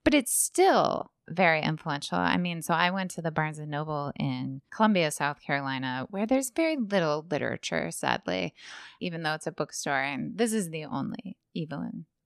but it's still very influential I mean so I went to the Barnes and Noble in Columbia South Carolina where there's very little literature sadly even though it's a bookstore and this is the only Evelyn